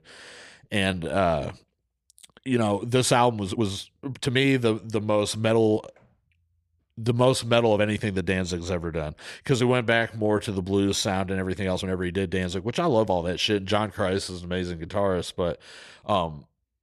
and uh you know this album was was to me the the most metal the most metal of anything that Danzig's ever done. Because it went back more to the blues sound and everything else whenever he did Danzig, which I love all that shit. John Christ is an amazing guitarist, but um